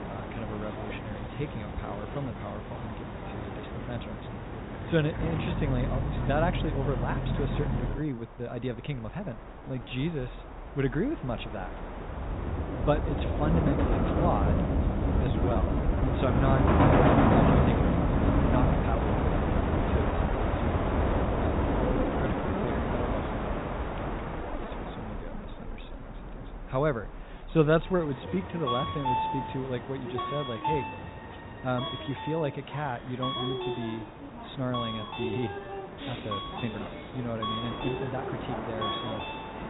uh, kind of a revolutionary taking of power from the powerful and giving it to the disenfranchised. So, interestingly, that actually overlaps to a certain degree with the idea of the kingdom of heaven. Like Jesus would agree with much of that, but it's fundamentally flawed as well. And so, I'm not. I I, I do think it's it's um, not compatible with the biblical worldview to to hold to. Um, Critical theory, but I'm also not a doctor of philosophy, so maybe I'm misunderstanding some things. However, so that's where it would speak to the left, and it would speak to like what you just said, like, hey, um, if you feel like a cat, you don't need to be snarling at the at the Saint Bernard. You know what I mean? And and and that critique there of saying